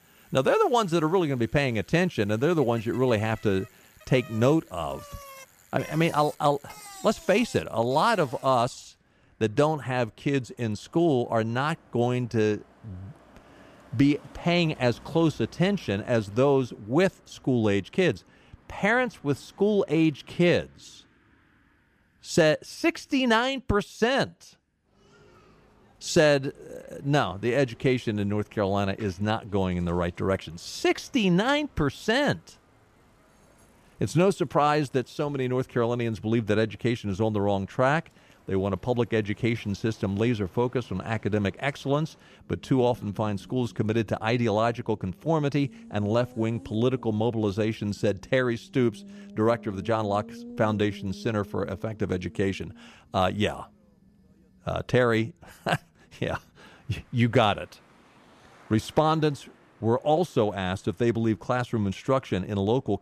Now they're the ones that are really going to be paying attention, and they're the ones you really have to take note of. I mean, I I'll, mean, I'll, let's face it: a lot of us that don't have kids in school are not going to. Be paying as close attention as those with school age kids. Parents with school age kids said 69% said no, the education in North Carolina is not going in the right direction. 69%. It's no surprise that so many North Carolinians believe that education is on the wrong track. They want a public education system laser focused on academic excellence, but too often find schools committed to ideological conformity and left wing political mobilization, said Terry Stoops, director of the John Locke Foundation Center for Effective Education. Uh, yeah, uh, Terry, yeah, you got it. Respondents were also asked if they believe classroom instruction in local